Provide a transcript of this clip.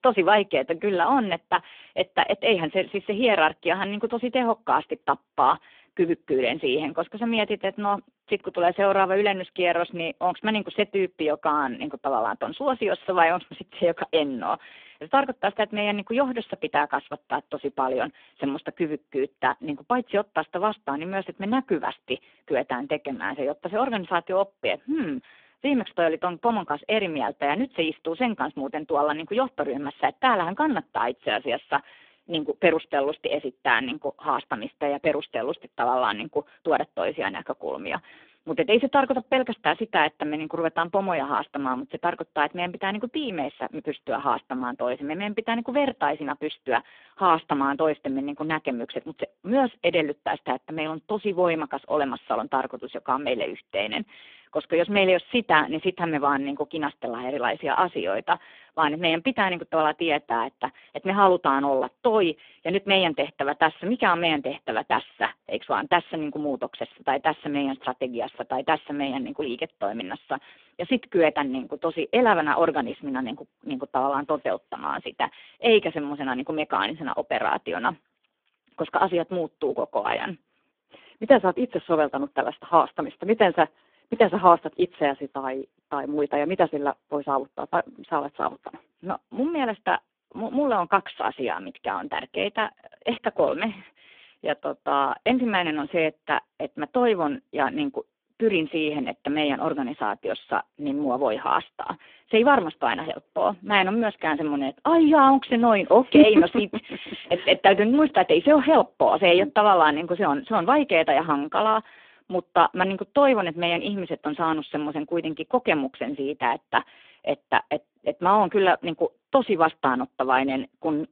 tosi vaikeaa kyllä on, että, että et eihän se, siis se niinku tosi tehokkaasti tappaa kyvykkyyden siihen, koska sä mietit, että no sitten kun tulee seuraava ylennyskierros, niin onko mä niin se tyyppi, joka on niin tavallaan tuon suosiossa vai onko mä sitten se, joka en ole. se tarkoittaa sitä, että meidän niin johdossa pitää kasvattaa tosi paljon semmoista kyvykkyyttä, niin paitsi ottaa sitä vastaan, niin myös, että me näkyvästi kyetään tekemään se, jotta se organisaatio oppii, että hmm, Viimeksi toi oli ton Pomon kanssa eri mieltä ja nyt se istuu sen kanssa muuten tuolla niinku johtoryhmässä. Että täällähän kannattaa itse asiassa niinku perustellusti esittää niinku haastamista ja perustellusti tavallaan niinku tuoda toisia näkökulmia. Mutta ei se tarkoita pelkästään sitä, että me niinku ruvetaan Pomoja haastamaan, mutta se tarkoittaa, että meidän pitää niinku tiimeissä me pystyä haastamaan toisemme. Meidän pitää niinku vertaisina pystyä haastamaan toistemme niinku näkemykset, mutta se myös edellyttää sitä, että meillä on tosi voimakas olemassaolon tarkoitus, joka on meille yhteinen. Koska jos meillä ei ole sitä, niin sitähän me vaan niin kuin kinastellaan erilaisia asioita, vaan että meidän pitää niin kuin tavallaan tietää, että, että me halutaan olla toi ja nyt meidän tehtävä tässä, mikä on meidän tehtävä tässä, eikö vaan tässä niin kuin muutoksessa, tai tässä meidän strategiassa tai tässä meidän niin kuin liiketoiminnassa ja sit kyetä niin kuin tosi elävänä organismina niin kuin, niin kuin tavallaan toteuttamaan sitä, eikä semmoisena niin mekaanisena operaationa, koska asiat muuttuu koko ajan. Miten sä oot itse soveltanut tällaista haastamista? Miten sä Miten sä haastat itseäsi tai, tai muita ja mitä sillä voi saavuttaa tai sä olet saavuttanut? No mun mielestä m- mulle on kaksi asiaa, mitkä on tärkeitä. Ehkä kolme. Ja tota, ensimmäinen on se, että, et mä toivon ja niin kuin, pyrin siihen, että meidän organisaatiossa niin mua voi haastaa. Se ei varmasti aina helppoa. Mä en ole myöskään semmoinen, että aijaa, onko se noin? Okei, okay, no sit. et, et, täytyy muistaa, että ei se ole helppoa. Se mm. ei ole tavallaan, niin se on, se on vaikeaa ja hankalaa, mutta mä niin kuin toivon, että meidän ihmiset on saanut semmoisen kuitenkin kokemuksen siitä, että, että, että, että mä oon kyllä niin kuin tosi vastaanottavainen, kun,